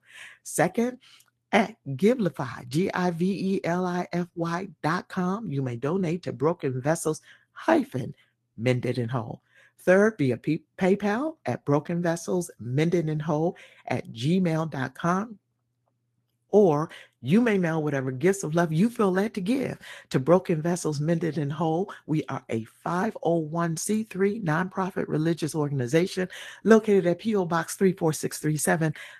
Second, at givelify, G-I-V-E-L-I-F-Y dot com. You may donate to Broken Vessels hyphen Mended and Whole. Third, via PayPal at Broken Vessels Mended and Whole at gmail.com. Or you may mail whatever gifts of love you feel led to give to Broken Vessels Mended and Whole. We are a 501c3 nonprofit religious organization located at P.O. Box 34637,